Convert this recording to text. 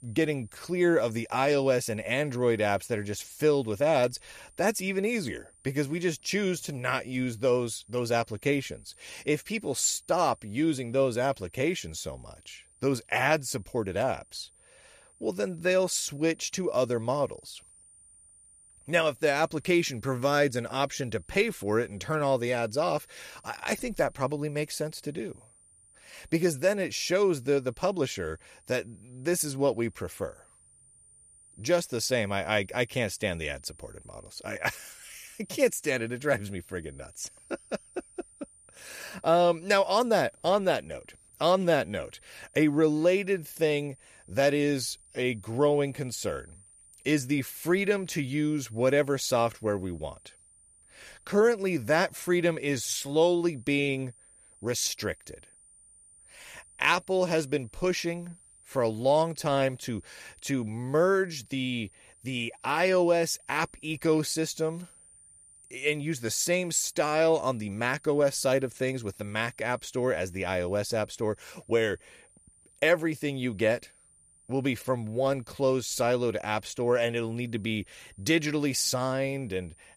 Getting clear of the iOS and Android apps that are just filled with ads, that's even easier because we just choose to not use those those applications. If people stop using those applications so much, those ad supported apps, well then they'll switch to other models. Now, if the application provides an option to pay for it and turn all the ads off, I, I think that probably makes sense to do. Because then it shows the, the publisher that this is what we prefer. Just the same. I I, I can't stand the ad supported models. I, I can't stand it. It drives me friggin' nuts. um now on that on that note, on that note, a related thing that is a growing concern is the freedom to use whatever software we want. Currently that freedom is slowly being restricted. Apple has been pushing for a long time to to merge the the iOS app ecosystem and use the same style on the macOS side of things with the Mac App Store as the iOS App Store where everything you get Will be from one closed, siloed app store, and it'll need to be digitally signed and